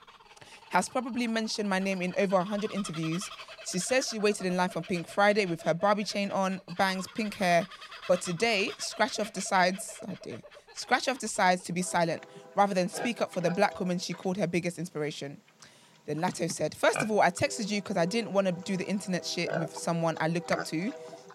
has probably mentioned my name in over hundred interviews. She says she waited in line for Pink Friday with her Barbie chain on, bangs, pink hair, but today Scratch Off decides, oh dear, Scratch Off decides to be silent rather than speak up for the black woman she called her biggest inspiration." Then Lato said, First of all, I texted you because I didn't want to do the internet shit with someone I looked up to,